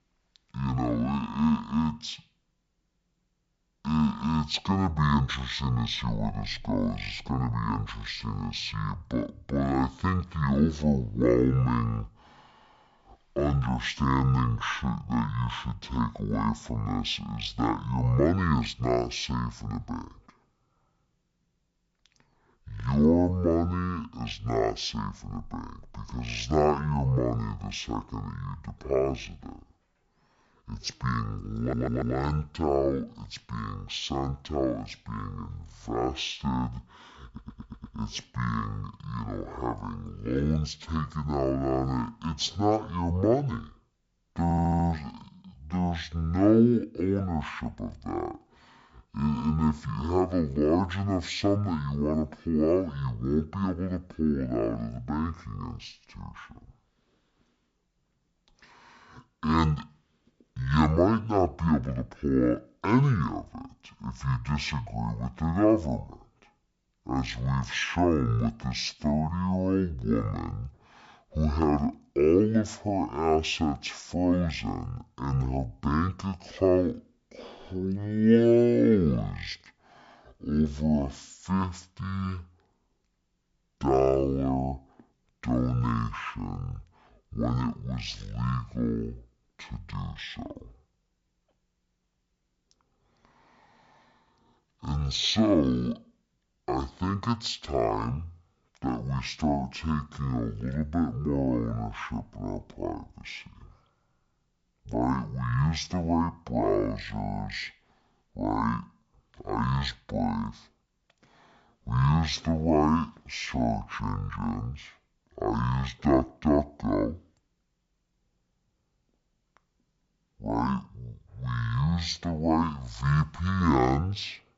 you know, it, it, it's, it's going to be interesting to see where this goes it's going to be interesting to see but but I think the overwhelming understanding should, that you should take away from this is that your money is not safe in a bank your money is not safe in a bank because it's not your money the second that you deposit it it's being lent out it's being sent out it's being invested it's being you know having loans taken out on it it's not your money there's there's no ownership of that and, and if you have a large enough sum that you want to pull out you won't be able to pull it out of the banking institution and you might not be able to pull out any of it if you disagree with the government, as we've shown with this 30 year old woman who had all of her assets frozen and her bank account closed over a $50 donation when it was legal to do so. And so I think it's time that we start taking a little bit more ownership in our privacy, right? We use the right browsers, right? I use Brave, we use the right search engines, I use DuckDuckGo. Right? We use the right VPNs,